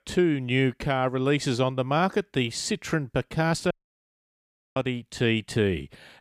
two new car releases on the market, the Citroen Picasso Audi TT.